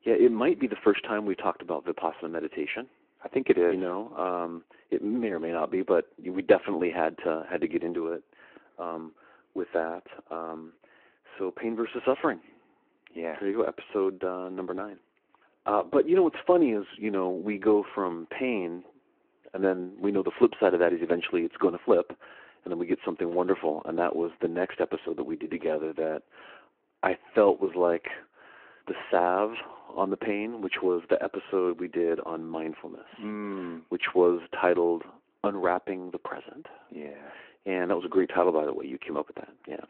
Yeah, it might be the first time we talked about vipassana meditation. I think it is. You know, um, it may or may not be, but we definitely had to had to get into it um, with that. Um, so pain versus suffering. Yeah. There you go. Episode uh, number nine. Uh, but you know what's funny is you know we go from pain, and then we know the flip side of that is eventually it's going to flip and then we get something wonderful and that was the next episode that we did together that i felt was like the salve on the pain which was the episode we did on mindfulness mm. which was titled unwrapping the present yeah and that was a great title by the way you came up with that yeah